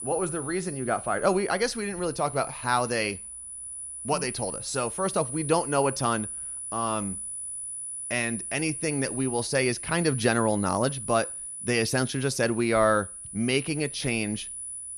what was the reason you got fired? Oh, we, I guess we didn't really talk about how they, what they told us. So first off, we don't know a ton. Um, and anything that we will say is kind of general knowledge, but. They essentially just said we are making a change